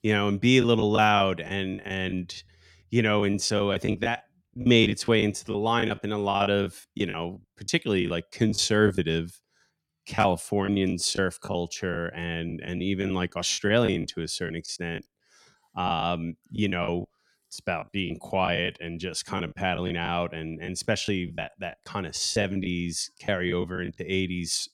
you know, and be a little loud and and you know, and so I think that made its way into the lineup in a lot of, you know, particularly like conservative Californian surf culture and and even like Australian to a certain extent. Um, you know, it's about being quiet and just kind of paddling out, and and especially that that kind of seventies carry over into eighties